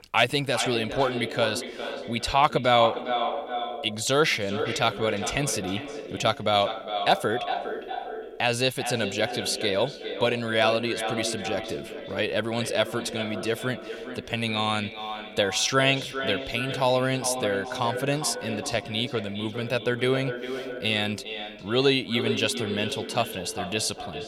I think that's really important because we talk about. Exertion, we talk about intensity, we talk about effort, as if it's an objective scale, but in reality, it's pretty subjective, right? Everyone's effort's going to be different depending on their strength, their pain tolerance, their confidence in the technique or the movement that they're doing, and really even just their mental toughness, their discipline.